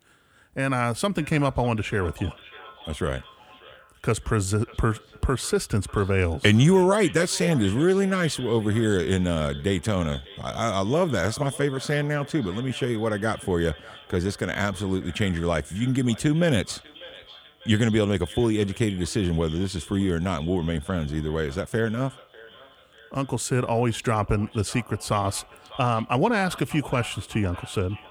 and uh something came up I wanted to share with you. That's right. Because presi- per- persistence prevails. And you were right. That sand is really nice over here in uh, Daytona. I-, I love that. That's my favorite sand now, too. But let me show you what I got for you because it's going to absolutely change your life. If you can give me two minutes, you're going to be able to make a fully educated decision whether this is for you or not. And we'll remain friends either way. Is that fair enough? Uncle Sid always dropping the secret sauce. Um, I want to ask a few questions to you, Uncle Sid.